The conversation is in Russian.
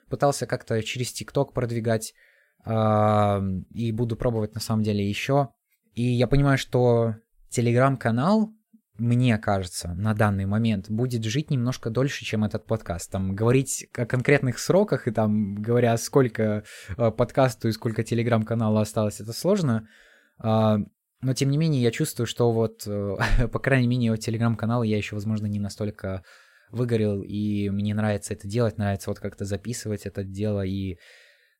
пытался как-то через ТикТок продвигать. Uh, и буду пробовать на самом деле еще и я понимаю что телеграм канал мне кажется на данный момент будет жить немножко дольше чем этот подкаст там говорить о конкретных сроках и там говоря сколько uh, подкасту и сколько телеграм канала осталось это сложно uh, но тем не менее я чувствую что вот по крайней мере вот телеграм канал я еще возможно не настолько выгорел и мне нравится это делать нравится вот как-то записывать это дело и